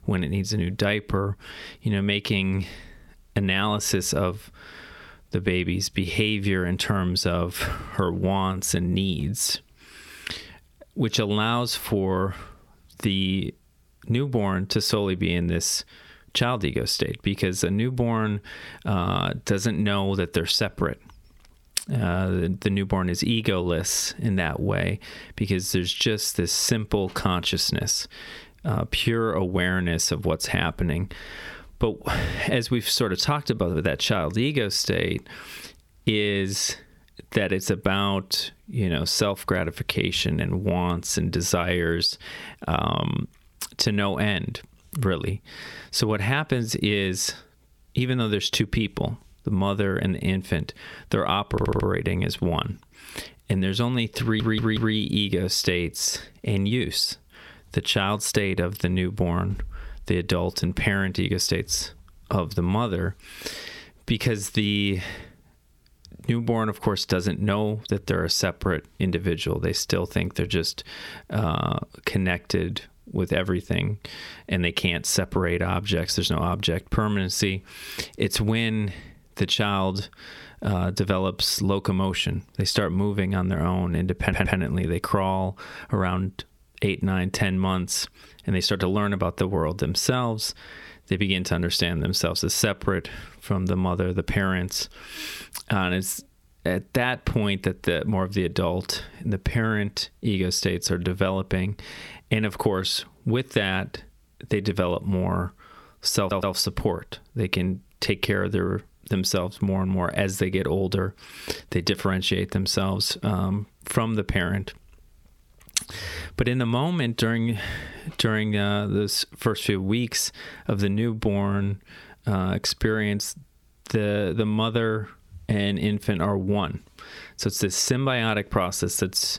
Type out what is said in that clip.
when it needs a new diaper, you know, making analysis of the baby's behavior in terms of her wants and needs, which allows for the newborn to solely be in this child ego state because a newborn uh, doesn't know that they're separate. Uh, the, the newborn is egoless in that way because there's just this simple consciousness, uh, pure awareness of what's happening. But as we've sort of talked about it, that child, ego state is that it's about, you know, self-gratification and wants and desires um, to no end, really. So what happens is, even though there's two people, the mother and the infant, they're operating as one, and there's only three ego states in use: the child state of the newborn, the adult and parent ego states of the mother, because the newborn, of course, doesn't know that they're a separate individual. They still think they're just uh, connected with everything, and they can't separate objects. There's no object permanency. It's when the child uh, develops locomotion they start moving on their own independently they crawl around eight nine ten months and they start to learn about the world themselves they begin to understand themselves as separate from the mother the parents uh, and it's at that point that the more of the adult and the parent ego states are developing and of course with that they develop more self-support they can take care of their themselves more and more as they get older, they differentiate themselves um, from the parent. But in the moment during during uh, those first few weeks of the newborn uh, experience, the the mother and infant are one. So it's this symbiotic process that's